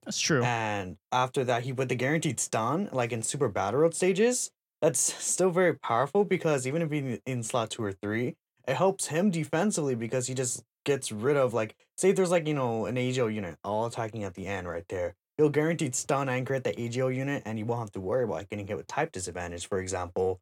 That's true. And after that, he with the guaranteed stun, like in Super Battle Road stages, that's still very powerful because even if he's in slot two or three, it helps him defensively because he just gets rid of like say there's like you know an Ejo unit all attacking at the end right there. He'll guaranteed stun anchor at the AGO unit, and you won't have to worry about like, getting hit with type disadvantage. For example,